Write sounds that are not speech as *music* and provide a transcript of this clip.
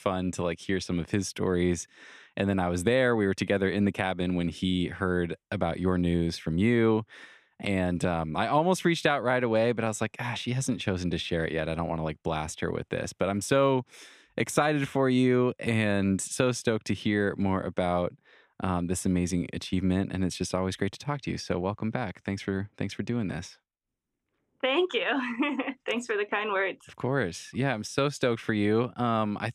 to like hear some of his stories and then i was there we were together in the cabin when he heard about your news from you and um, i almost reached out right away but i was like ah she hasn't chosen to share it yet i don't want to like blast her with this but i'm so excited for you and so stoked to hear more about um, this amazing achievement and it's just always great to talk to you so welcome back thanks for thanks for doing this Thank you. *laughs* Thanks for the kind words. Of course. Yeah, I'm so stoked for you. Um I